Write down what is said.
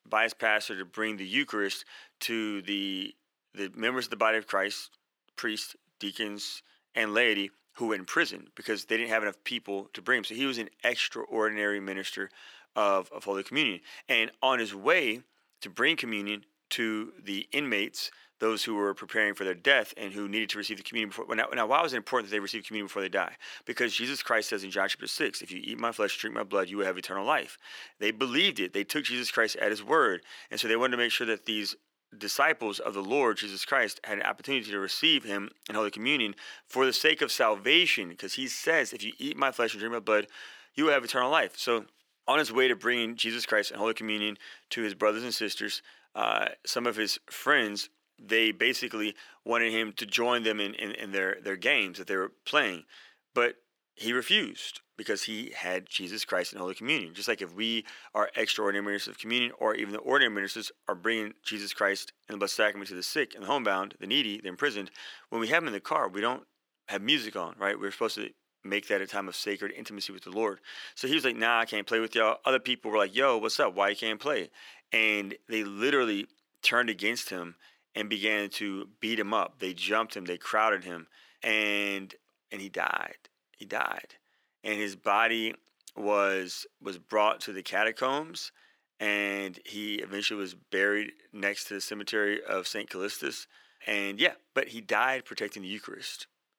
by his pastor to bring the Eucharist to the, the members of the body of Christ priests, deacons, and laity who were in prison because they didn't have enough people to bring him. So he was an extraordinary minister of, of Holy Communion. And on his way to bring communion to the inmates, those who were preparing for their death and who needed to receive the communion before. Now, now, why was it important that they receive communion before they die? Because Jesus Christ says in John chapter 6, if you eat my flesh, and drink my blood, you will have eternal life. They believed it. They took Jesus Christ at his word. And so they wanted to make sure that these disciples of the Lord, Jesus Christ, had an opportunity to receive him in Holy Communion for the sake of salvation. Because he says, if you eat my flesh and drink my blood, you will have eternal life. So, on his way to bringing Jesus Christ and Holy Communion to his brothers and sisters, uh, some of his friends, they basically wanted him to join them in in, in their, their games that they were playing, but he refused because he had Jesus Christ in Holy Communion. Just like if we are extraordinary ministers of communion, or even the ordinary ministers are bringing Jesus Christ in the blessed sacrament to the sick, and the homebound, the needy, the imprisoned. When we have him in the car, we don't have music on, right? We're supposed to make that a time of sacred intimacy with the Lord. So he was like, "Nah, I can't play with y'all." Other people were like, "Yo, what's up? Why you can't play?" And they literally turned against him. And began to beat him up. They jumped him. They crowded him. And and he died. He died. And his body was, was brought to the catacombs. And he eventually was buried next to the cemetery of St. Callistus. And yeah, but he died protecting the Eucharist.